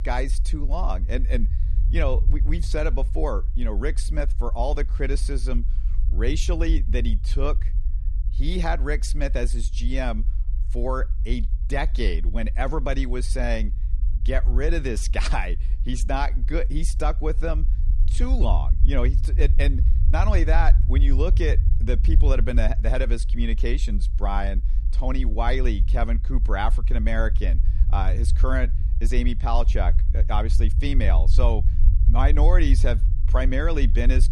guys too long. And and you know, we, we've said it before. You know, Rick Smith for all the criticism racially that he took, he had Rick Smith as his GM for a decade when everybody was saying. Get rid of this guy. He's not good. He stuck with them too long. You know, he's t- it, and not only that. When you look at the people that have been the head of his communications, Brian, Tony Wiley, Kevin Cooper, African American. Uh, his current is Amy palchuk obviously female. So minorities have primarily been his